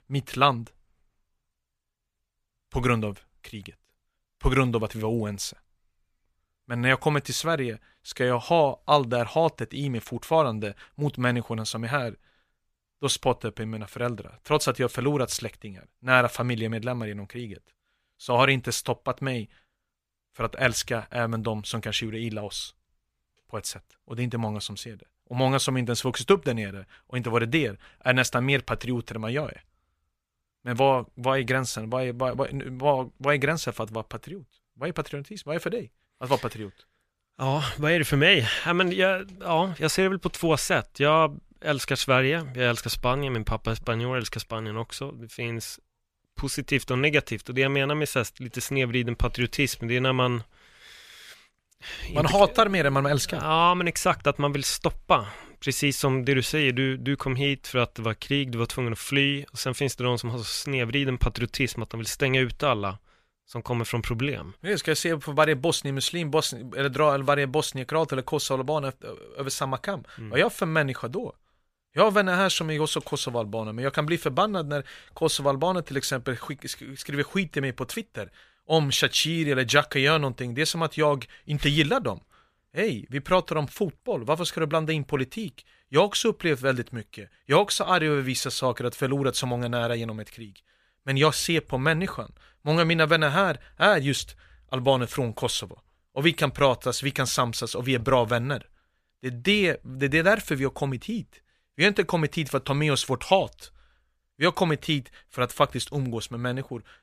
mitt land på grund av kriget. På grund av att vi var oense. Men när jag kommer till Sverige, ska jag ha all det hatet i mig fortfarande mot människorna som är här? Då spottar jag i mina föräldrar. Trots att jag har förlorat släktingar, nära familjemedlemmar genom kriget, så har det inte stoppat mig för att älska även de som kanske gjorde illa oss på ett sätt. Och det är inte många som ser det. Och många som inte ens vuxit upp där nere och inte varit det, är nästan mer patrioter än vad jag är. Men vad, vad är gränsen? Vad är, vad, vad, vad är gränsen för att vara patriot? Vad är patriotism? Vad är för dig? Att vara patriot? Ja, vad är det för mig? Ja, men jag, ja, jag ser det väl på två sätt. Jag älskar Sverige, jag älskar Spanien, min pappa är spanjor, jag älskar Spanien också. Det finns positivt och negativt. Och det jag menar med så här lite snevriden patriotism, det är när man... Man inte... hatar mer än man älskar? Ja, ja, men exakt. Att man vill stoppa. Precis som det du säger, du, du kom hit för att det var krig, du var tvungen att fly. och Sen finns det de som har så snevriden patriotism, att de vill stänga ut alla. Som kommer från problem ja, Ska jag se på varje bosnien bosn- eller dra Varje bosnien eller kosovalbana över samma kamp. Mm. Vad är jag för människa då? Jag har vänner här som är också kosovalbana. Men jag kan bli förbannad när kosovalbana till exempel sk- sk- sk- Skriver skit i mig på Twitter Om Shachiri eller Jacka gör någonting Det är som att jag inte gillar dem Hej, vi pratar om fotboll Varför ska du blanda in politik? Jag har också upplevt väldigt mycket Jag är också arg över vissa saker Att förlorat så många nära genom ett krig Men jag ser på människan Många av mina vänner här är just albaner från Kosovo och vi kan pratas, vi kan samsas och vi är bra vänner det är, det, det är därför vi har kommit hit, vi har inte kommit hit för att ta med oss vårt hat Vi har kommit hit för att faktiskt umgås med människor